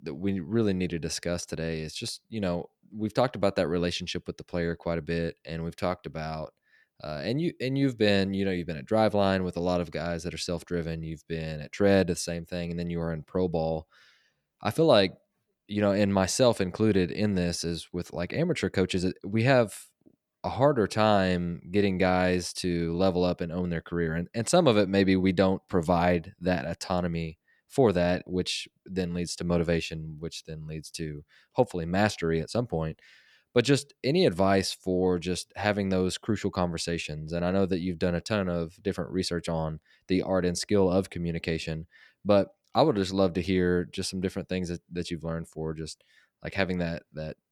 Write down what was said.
that we really need to discuss today is just you know we've talked about that relationship with the player quite a bit and we've talked about uh, and you have and been you know you've been at Drive Line with a lot of guys that are self driven you've been at Tread the same thing and then you are in Pro Bowl. I feel like you know and myself included in this is with like amateur coaches we have a harder time getting guys to level up and own their career and and some of it maybe we don't provide that autonomy. For that, which then leads to motivation, which then leads to hopefully mastery at some point. But just any advice for just having those crucial conversations, and I know that you've done a ton of different research on the art and skill of communication. But I would just love to hear just some different things that, that you've learned for just like having that that